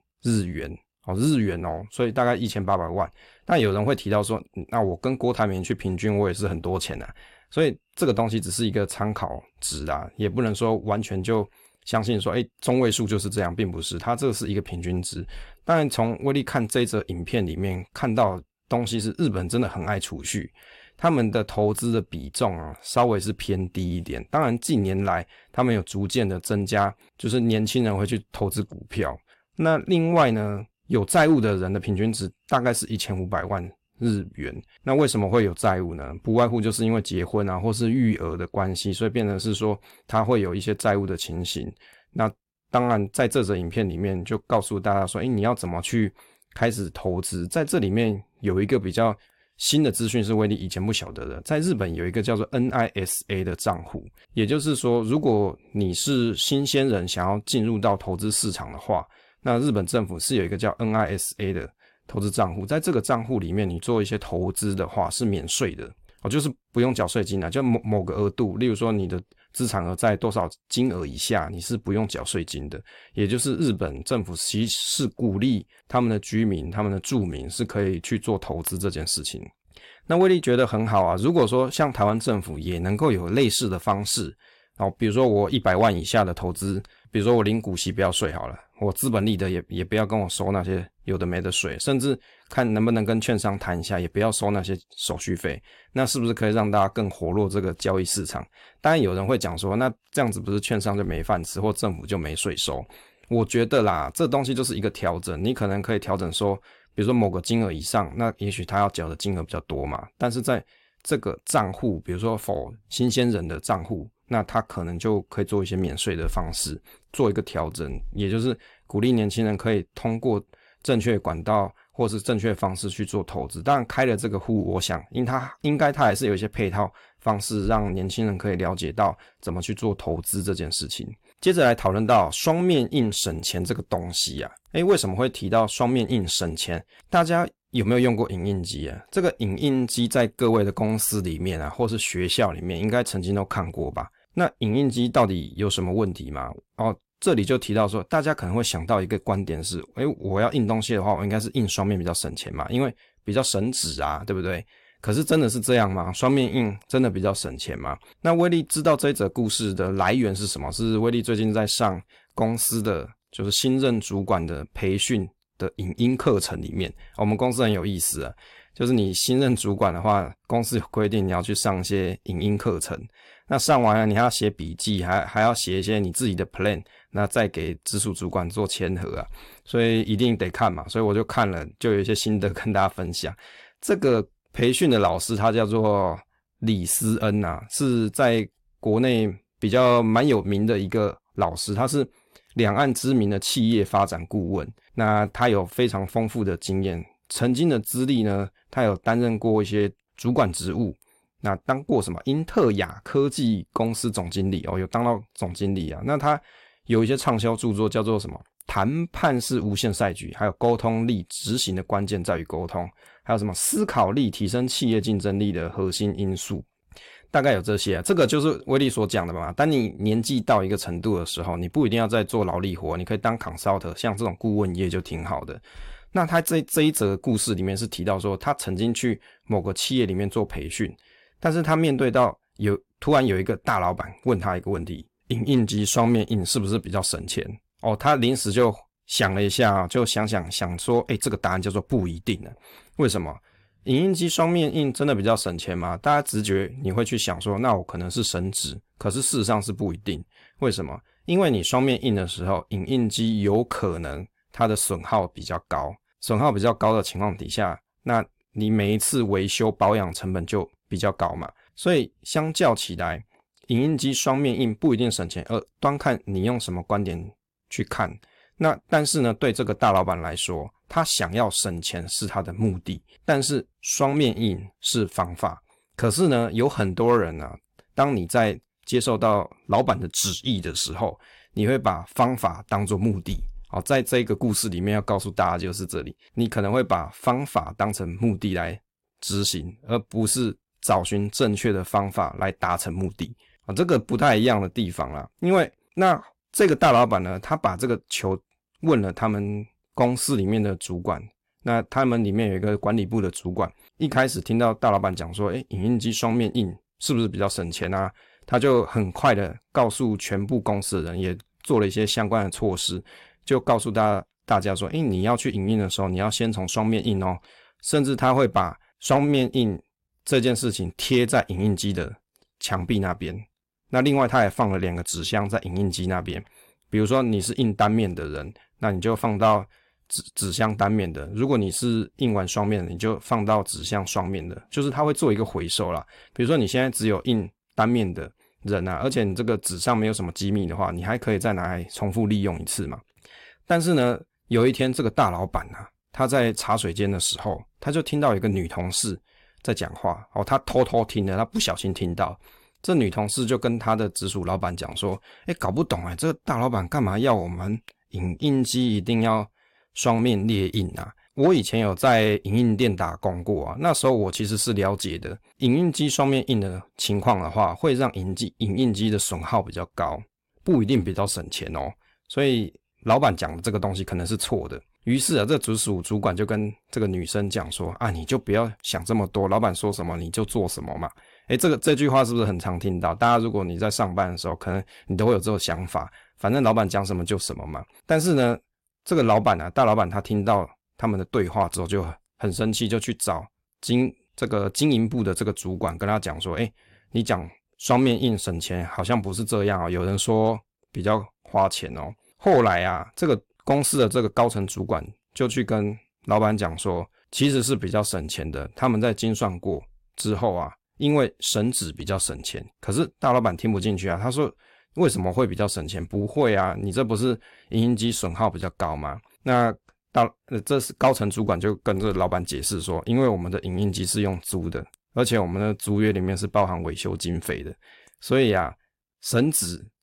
日元哦，日元哦，所以大概一千八百万。那有人会提到说，那我跟郭台铭去平均，我也是很多钱的、啊。所以这个东西只是一个参考值啦、啊，也不能说完全就相信说，哎、欸，中位数就是这样，并不是。它这是一个平均值。当然，从威力看这则影片里面看到。东西是日本真的很爱储蓄，他们的投资的比重啊稍微是偏低一点。当然近年来他们有逐渐的增加，就是年轻人会去投资股票。那另外呢，有债务的人的平均值大概是一千五百万日元。那为什么会有债务呢？不外乎就是因为结婚啊，或是育儿的关系，所以变成是说他会有一些债务的情形。那当然在这则影片里面就告诉大家说，诶、欸、你要怎么去？开始投资，在这里面有一个比较新的资讯是为你以前不晓得的，在日本有一个叫做 NISA 的账户，也就是说，如果你是新鲜人想要进入到投资市场的话，那日本政府是有一个叫 NISA 的投资账户，在这个账户里面，你做一些投资的话是免税的哦，就是不用缴税金的、啊，就某某个额度，例如说你的。资产额在多少金额以下，你是不用缴税金的。也就是日本政府其实是鼓励他们的居民、他们的住民是可以去做投资这件事情。那威利觉得很好啊。如果说像台湾政府也能够有类似的方式，哦，比如说我一百万以下的投资，比如说我领股息不要税好了，我资本利得也也不要跟我收那些。有的没的税，甚至看能不能跟券商谈一下，也不要收那些手续费，那是不是可以让大家更活络这个交易市场？当然有人会讲说，那这样子不是券商就没饭吃，或政府就没税收？我觉得啦，这东西就是一个调整，你可能可以调整说，比如说某个金额以上，那也许他要缴的金额比较多嘛。但是在这个账户，比如说否新鲜人的账户，那他可能就可以做一些免税的方式，做一个调整，也就是鼓励年轻人可以通过。正确管道或是正确方式去做投资，当然，开了这个户，我想，因他应该他还是有一些配套方式，让年轻人可以了解到怎么去做投资这件事情。接着来讨论到双面印省钱这个东西啊，诶，为什么会提到双面印省钱？大家有没有用过影印机啊？这个影印机在各位的公司里面啊，或是学校里面，应该曾经都看过吧？那影印机到底有什么问题吗？哦。这里就提到说，大家可能会想到一个观点是：诶，我要印东西的话，我应该是印双面比较省钱嘛，因为比较省纸啊，对不对？可是真的是这样吗？双面印真的比较省钱吗？那威力知道这则故事的来源是什么？是威力最近在上公司的就是新任主管的培训。的影音课程里面，我们公司很有意思啊，就是你新任主管的话，公司有规定你要去上一些影音课程，那上完了你还要写笔记，还还要写一些你自己的 plan，那再给直属主管做签合啊，所以一定得看嘛，所以我就看了，就有一些心得跟大家分享。这个培训的老师他叫做李思恩啊，是在国内比较蛮有名的一个老师，他是两岸知名的企业发展顾问。那他有非常丰富的经验，曾经的资历呢，他有担任过一些主管职务。那当过什么？英特雅科技公司总经理哦，有当到总经理啊。那他有一些畅销著作，叫做什么？谈判式无限赛局，还有沟通力，执行的关键在于沟通，还有什么？思考力，提升企业竞争力的核心因素。大概有这些、啊，这个就是威力所讲的嘛。当你年纪到一个程度的时候，你不一定要再做劳力活，你可以当 consult，像这种顾问业就挺好的。那他这这一则故事里面是提到说，他曾经去某个企业里面做培训，但是他面对到有突然有一个大老板问他一个问题：，影印机双面印是不是比较省钱？哦，他临时就想了一下、啊，就想想想说，哎、欸，这个答案叫做不一定呢、啊。为什么？影印机双面印真的比较省钱吗？大家直觉你会去想说，那我可能是省职，可是事实上是不一定。为什么？因为你双面印的时候，影印机有可能它的损耗比较高，损耗比较高的情况底下，那你每一次维修保养成本就比较高嘛。所以相较起来，影印机双面印不一定省钱，呃，端看你用什么观点去看。那但是呢，对这个大老板来说。他想要省钱是他的目的，但是双面印是方法。可是呢，有很多人呢、啊，当你在接受到老板的旨意的时候，你会把方法当做目的。好、哦，在这个故事里面要告诉大家，就是这里，你可能会把方法当成目的来执行，而不是找寻正确的方法来达成目的。啊、哦，这个不太一样的地方啦。因为那这个大老板呢，他把这个球问了他们。公司里面的主管，那他们里面有一个管理部的主管，一开始听到大老板讲说，哎、欸，影印机双面印是不是比较省钱啊？他就很快的告诉全部公司的人，也做了一些相关的措施，就告诉大大家说，哎、欸，你要去影印的时候，你要先从双面印哦、喔。甚至他会把双面印这件事情贴在影印机的墙壁那边。那另外，他也放了两个纸箱在影印机那边。比如说你是印单面的人，那你就放到。纸纸箱单面的，如果你是印完双面的，你就放到纸箱双面的，就是他会做一个回收啦。比如说你现在只有印单面的人啊，而且你这个纸上没有什么机密的话，你还可以再拿来重复利用一次嘛。但是呢，有一天这个大老板啊，他在茶水间的时候，他就听到一个女同事在讲话，哦，他偷偷听的，他不小心听到，这女同事就跟他的直属老板讲说，哎、欸，搞不懂哎、欸，这个大老板干嘛要我们影印机一定要。双面列印啊，我以前有在影印店打工过啊，那时候我其实是了解的，影印机双面印的情况的话，会让影机影印机的损耗比较高，不一定比较省钱哦。所以老板讲的这个东西可能是错的。于是啊，这主属主管就跟这个女生讲说啊，你就不要想这么多，老板说什么你就做什么嘛。哎、欸，这个这句话是不是很常听到？大家如果你在上班的时候，可能你都会有这种想法，反正老板讲什么就什么嘛。但是呢？这个老板啊，大老板，他听到他们的对话之后就很生气，就去找经这个经营部的这个主管，跟他讲说：“诶、欸，你讲双面印省钱，好像不是这样啊、哦，有人说比较花钱哦。”后来啊，这个公司的这个高层主管就去跟老板讲说：“其实是比较省钱的，他们在精算过之后啊，因为省子比较省钱。”可是大老板听不进去啊，他说。为什么会比较省钱？不会啊，你这不是影印机损耗比较高吗？那到，这是高层主管就跟这个老板解释说，因为我们的影印机是用租的，而且我们的租约里面是包含维修经费的，所以啊，省纸